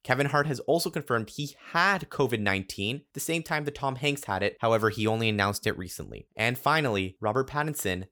Kevin Hart has also confirmed he had COVID-19, the same time that Tom Hanks had it. However, he only announced it recently. And finally, Robert Pattinson